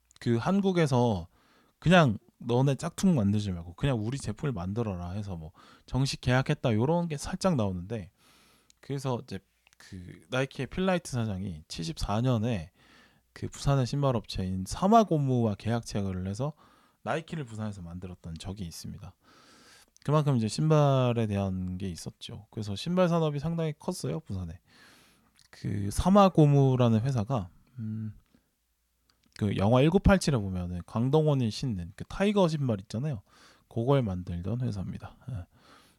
그 한국에서 그냥 너네 짝퉁 만들지 말고 그냥 우리 제품을 만들어라 해서 뭐 정식 계약했다 요런 게 살짝 나오는데 그래서 이제 그 나이키의 필라이트 사장이 74년에 그 부산의 신발 업체인 사마고무와 계약 체결을 해서 나이키를 부산에서 만들었던 적이 있습니다. 그만큼 이제 신발에 대한 게 있었죠. 그래서 신발 산업이 상당히 컸어요. 부산에 그 사마고무라는 회사가 음그 영화 1987에 보면은 강동원이 신는 그 타이거 신발 있잖아요. 그걸 만들던 회사입니다.